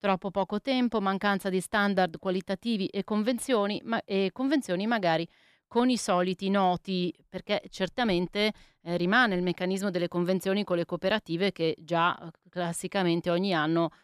Troppo poco tempo, mancanza di standard qualitativi e convenzioni, ma- e convenzioni magari con i soliti noti, perché certamente eh, rimane il meccanismo delle convenzioni con le cooperative che già classicamente ogni anno